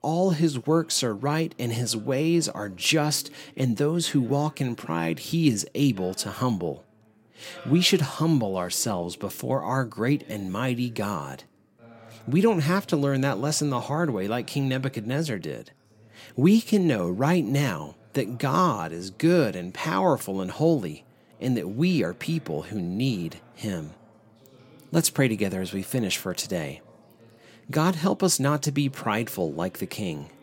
all his works are right and his ways are just, and those who walk in pride he is able to humble. We should humble ourselves before our great and mighty God. We don't have to learn that lesson the hard way like King Nebuchadnezzar did. We can know right now that God is good and powerful and holy, and that we are people who need him. Let's pray together as we finish for today. God, help us not to be prideful like the King,